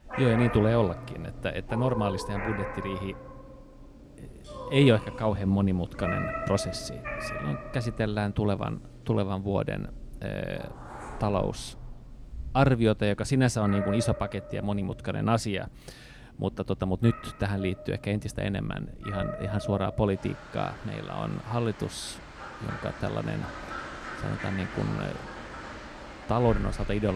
Joo, ja niin tulee ollakin, että että normaalistihan budjettiriihi ei ole ehkä kauhean monimutkainen prosessi. Silloin käsitellään tulevan, tulevan vuoden ö, talousarviota, joka sinänsä on niin kuin iso paketti ja monimutkainen asia, mutta, tota, mut nyt tähän liittyy ehkä entistä enemmän ihan, ihan, suoraa politiikkaa. Meillä on hallitus, jonka tällainen sanotaan niin kuin, talouden osalta